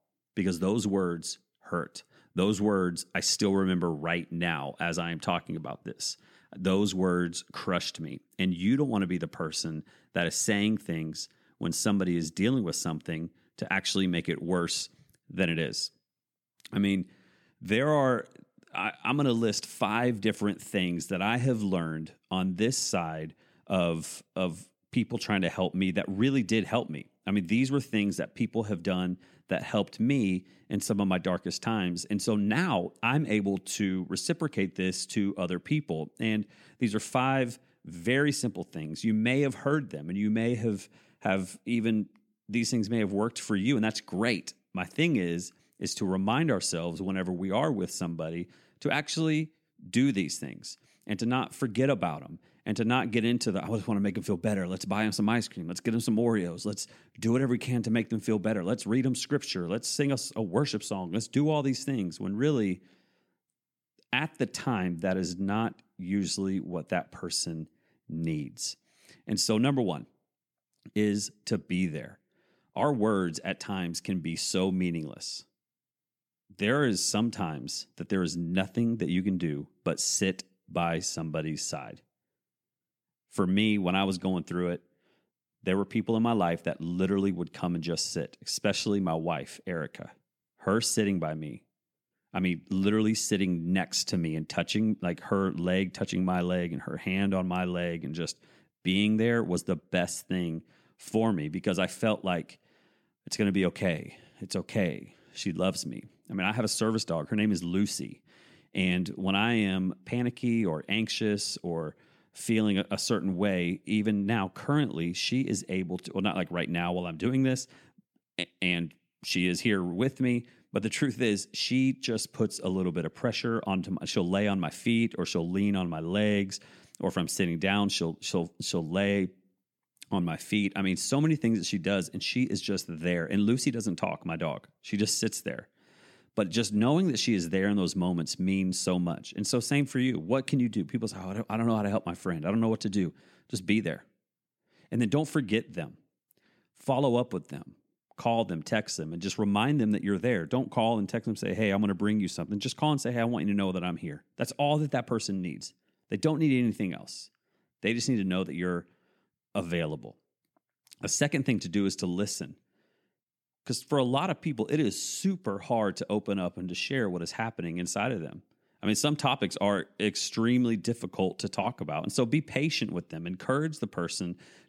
because those words hurt. Those words I still remember right now as I am talking about this. Those words crushed me. And you don't want to be the person that is saying things when somebody is dealing with something to actually make it worse than it is. I mean, there are, I, I'm going to list five different things that I have learned on this side of, of, People trying to help me that really did help me. I mean, these were things that people have done that helped me in some of my darkest times. And so now I'm able to reciprocate this to other people. And these are five very simple things. You may have heard them and you may have, have even, these things may have worked for you. And that's great. My thing is, is to remind ourselves whenever we are with somebody to actually. Do these things, and to not forget about them, and to not get into the I just want to make them feel better. Let's buy them some ice cream. Let's get them some Oreos. Let's do whatever we can to make them feel better. Let's read them scripture. Let's sing us a worship song. Let's do all these things. When really, at the time, that is not usually what that person needs. And so, number one is to be there. Our words at times can be so meaningless. There is sometimes that there is nothing that you can do but sit by somebody's side. For me, when I was going through it, there were people in my life that literally would come and just sit, especially my wife, Erica. Her sitting by me, I mean, literally sitting next to me and touching like her leg, touching my leg, and her hand on my leg, and just being there was the best thing for me because I felt like it's going to be okay. It's okay she loves me i mean i have a service dog her name is lucy and when i am panicky or anxious or feeling a certain way even now currently she is able to well not like right now while i'm doing this and she is here with me but the truth is she just puts a little bit of pressure onto my she'll lay on my feet or she'll lean on my legs or if i'm sitting down she'll she'll she'll lay on my feet. I mean, so many things that she does, and she is just there. And Lucy doesn't talk, my dog. She just sits there. But just knowing that she is there in those moments means so much. And so, same for you. What can you do? People say, oh, I don't know how to help my friend. I don't know what to do. Just be there. And then don't forget them. Follow up with them. Call them, text them, and just remind them that you're there. Don't call and text them, and say, Hey, I'm going to bring you something. Just call and say, Hey, I want you to know that I'm here. That's all that that person needs. They don't need anything else. They just need to know that you're. Available. A second thing to do is to listen. Because for a lot of people, it is super hard to open up and to share what is happening inside of them. I mean, some topics are extremely difficult to talk about. And so be patient with them. Encourage the person